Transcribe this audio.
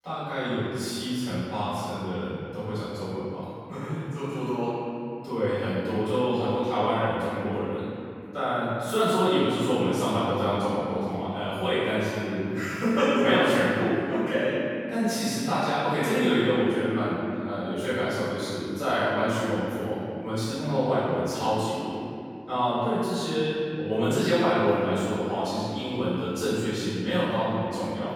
大概有七成八成的人都会讲中文吧？嗯哼，有這,这么多？对，很多，就很多台湾人、中国人。但虽然说也不是说我们上班都在用中文沟通啊，呃，会，但是没有全部。OK，但其实大家 OK 这边有一个我觉得蛮呃有趣的感受，就是在湾区工作，我们其实碰到的外国人超级多。那、呃、对于这些我们这些外国人来说的话，其实英文的正确性没有到那么重要